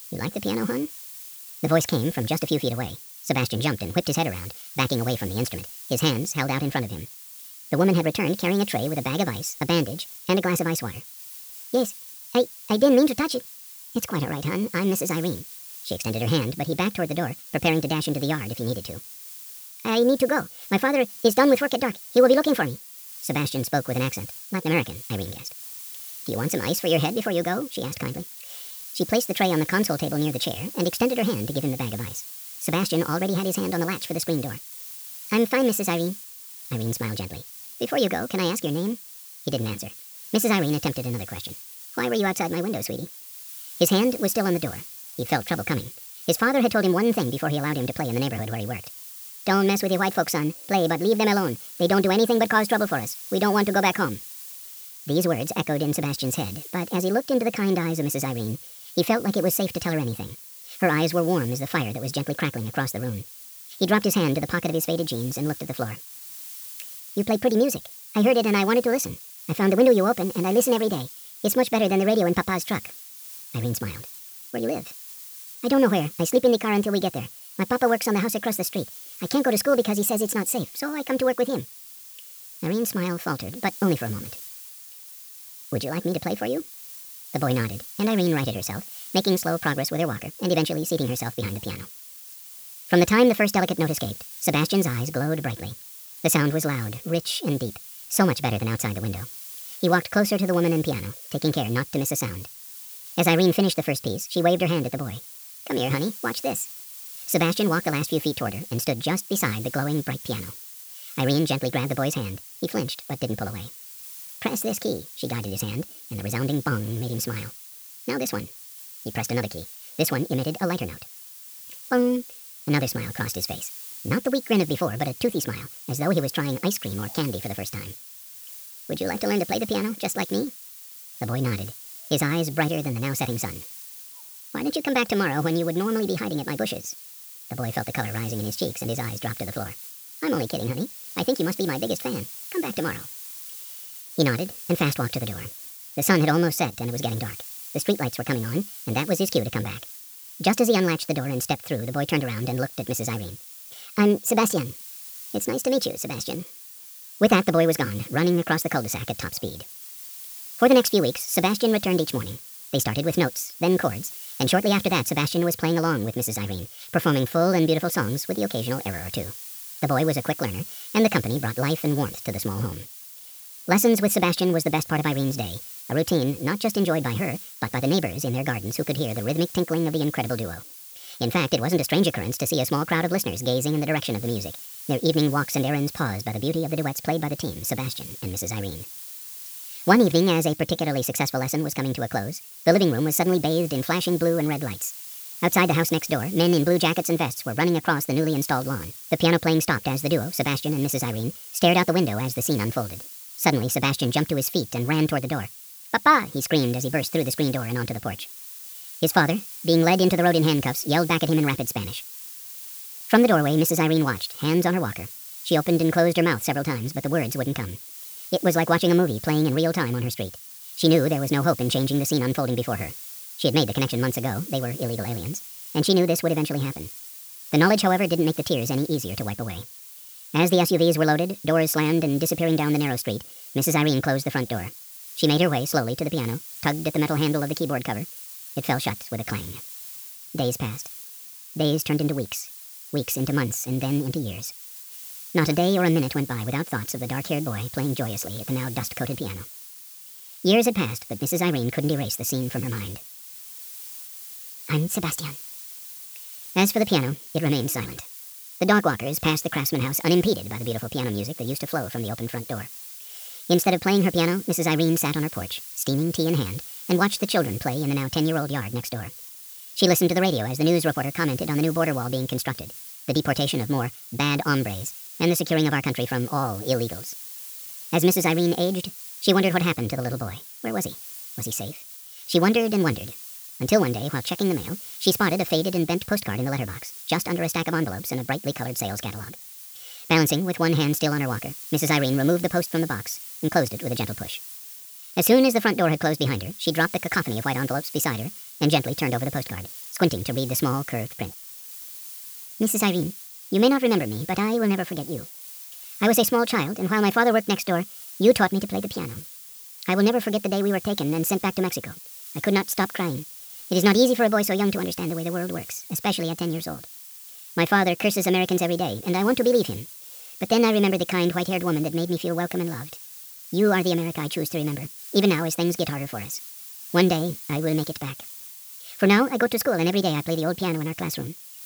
You like the piano, hon? The voice came from just a few feet away. Sebastian jumped and whipped his head around, backing away from the instrument, his hands held out in front of him. The woman had returned carrying a tray with a bag of ice, a bandage, and a glass of ice water. Yes, I, I didn't mean to touch it. It's quite all right, hon. I'm Mrs. Irene. She extended her hand, but he backed toward the door, preparing to dash into the yard if he needed to. I need to go. My father is done with work at dark. He will be looking for me. Sebastian spoke with an accent. Latin American, Irene guessed. Do you want some ice for your head before you go? she asked kindly. She placed the tray on the console table near the chair and extended her hand to give him the bag of ice. Sebastian already had his hand on the latch for the screen door. I'm fine, Mrs. Irene. Irene smiled gently. Before you go, can I ask your name? He didn't answer. Mrs. Irene attempted another question. Why were you outside my window, sweetie? His hand was still on the door. He felt trouble coming. His father had told him one thing before he allowed him to play in the neighborhood where he worked Don't mess with the white folks, son. Play, but leave them alone. They don't do anything but cause trouble for us. We don't want to go back home. These words echoed in Sebastian's head, but as he looked into the kind eyes of Mrs. Irene, he felt like it was safe to tell her anything. Her eyes were warm as the fire that was gently crackling across the room. He dropped his hand to the pocket of his faded jeans and looked at the floor. You play pretty music. I heard it and I wanted to listen. I found the window you open and I listen every day. It's much better than the radio in Papa's truck. Irene smiled. Where do you live? I don't know where. I sleep in the car until we get there. My papa works on the house across the street. I can't go to school because he says it's not safe, so I come to work with him. Irene's smile faltered, but only for a moment. Would you like me to play for you? The boy nodded, and Irene righted herself, making slow progress with her walker and eventually seating herself behind the piano. From the time the first delicate note escaped, Sebastian's eyes glowed brightly. The sound was loud, rich, and deep, so much better than outside the window. He walked closer to the woman and piano, taking care not to miss a sound. As Irene finished the first piece, she waved her hand at the boy. Come here, honey, watch this. Sebastian walked the last few feet toward her and stood just beside the glowing, bright piano. Irene gently grabbed the boy's hand. He flinched, but didn't pull away. Press this key. She guided his hand, and the resounding bong made him smile. Now, this one. He pressed another key. This one emitted a lighter note. Bong! Another smile crossed his face. Not the weak grin of before, but a toothy smile, as though he was trying ice cream or candy for the first time. Would you like to learn to play the piano, just like me? The boy nodded, his eyes brighter than the now setting sun. Why don't you come back tomorrow when you would normally be hiding at my bushes? The boy felt the color rising in his cheeks and his eyes dropped to the floor. I'm only kidding, honey. I think you must be my biggest fan. Come back tomorrow. He nodded and fast walked to the door. The sun had almost set and it was getting dark. The street lights were coming on, and that was his cue to come back. Just as he unlatched the door and stepped through, the boy turned around and looked at Mrs. Irene. I'm Sebastian. It's nice to meet you, Sebastian. With that the boy was gone, running across the cul de sac at top speed. For the next few weeks, Sebastian returned each morning. They started with notes, then chords, and shortly after that Sebastian was playing along with Missus Irene, performing full and beautiful songs with the occasional error or two. The boy was a quick learner, and the company brought life and warmth to the small home. Lessons with Sebastian was the best part of Irene's day, a routine not just enjoyed by her, but by the neighbors in their gardens who could hear the rhythmic tinkling of the incredible duo. In fact, it wasn't a strange occurrence to see a small crowd of listeners gazing in the direction of the music, their evening walks and errands paused by the beauty of the duets played by the team, Sebastian and Mrs. Irene. One evening, as a particularly successful lesson was coming to a close, the living room was suddenly bathed in flashing blue and red lights. Outside the house next door, men in blue jackets and vests were running across the newly installed lawn. The piano playing stopped as the duo, Sebastian and mrs Irene, stared out the window as the scene unfolded. Suddenly Sebastian jumped to his feet and ran toward the door. "Papa!" he screamed as he burst through the screen door and onto the porch. His father, being led into the road in handcuffs, yelled back at him in rapid Spanish. From the doorway Mrs. Irene watched, hands on her walker. She opened and closed her mouth several times, but the words wouldn't come. It was like watching a movie playing in real time on her street. She knew there was no hope in changing the scene unfolding before her. She had made the connection months ago-they were illegal aliens-and she knew this would eventually happen. The knowledge, however, didn't make the tears any easier to wipe away. As the SUVs were loaded, doors slammed, and disappearing down the narrow street, mrs Irene closed the front door. She made her way slowly to the piano, tugged at the metal handle of the keyboard cover. It fell shut with a clang. Days passed. Days turned into weeks. Weeks into months and then into years. Not a day or a minute went by without thoughts of the dark haired boy playing joyously at the now dust coated piano. Years had passed, but Mrs. Irene couldn't erase the scene from her mind. I'm Sebastian. As for the piano, it remained silent. The dog walkers passed the Craftsman House unimpeded by the beautiful piano music that used to flow from the open front door. Instead of playing her piano, Mrs. Irene sat on her porch, steaming tea in hand, and watched the children play in the now ten year old yard next door. She listened to the radio as the news reporter commented on the new border wall being constructed, the deportation of more bad hombres, and the securing of our country from all illegals. As Mrs. Irene aged, she wondered what happened to the little boy. Where was he? Was he safe? She wondered and wondered, until one day, while checking the mail, she spotted a faded and bent postcard in the letter box, just under a stack of envelopes and a brightly colored sales catalogue. Balancing, with one hand still on her walker, mrs Irene removed the post from the box and closed it with a gentle push. As soon as the front door had closed behind her, she dropped the cacophony of white envelopes beside her and gently turned over the postcard. Squinting to read the small, curved print. Mrs. Irene, you may not remember me, but I will never forget you. I was a small child, and while my father worked next door, you taught me to play the piano. I will never forget the day we were taken and sent back to Mexico. I could not stop crying. It is not easy for a boy so young to understand the way the world works, especially at ten years old. My father curses Americans every day and I want to believe him but then I remember the kind white-haired woman that made me feel welcome and loved you are the America I choose to remember even now as things get harder for us one day I will make it back for now I go to school and every day I play the old piano in our classroom